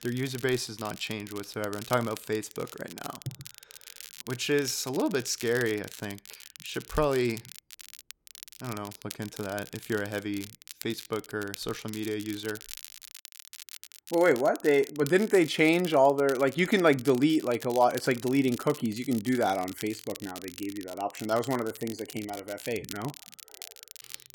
their user base has not changed whatsoever. I'm talking about Facebook right now, which is a little bit scary, I think. You should probably I don't know, look into that if you're a heavy Facebook or social media user. Well, wait, what they, but didn't they change all their, like, you can like delete like a lot. It's like deleting cookies. You can do that on Facebook. Now they gave you that option. That was one of the things that came out of F8, no?